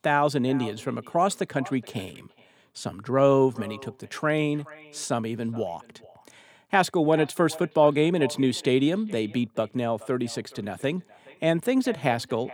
Indians from across the country came. Some drove, many took the train, some even walked. Haskell won its first football game in its new stadium. They beat Bucknell 36 to nothing, and things at Haskell